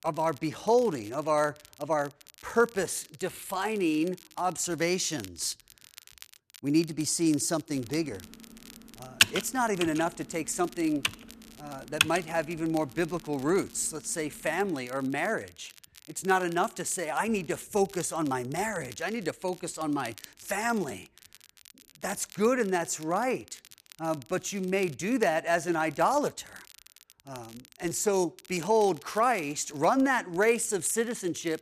of our beholding of our of our purpose defining observations we need to be seeing something bigger uh, it's not even enough to take something uh, that might have even more biblical roots let's say family or marriage it's not enough to say i need to focus on my marriage i need to focus on my family that's good and that's right uh, but you may do that as an idolater um, and so behold christ run that race of citizenship